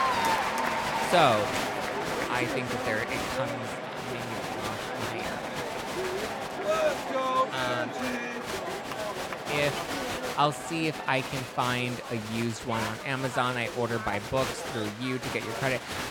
black. So I think that there it comes uh, maybe a lot higher. Um, if I'll see if I can find a used one on Amazon, I order by books through you to get your credit.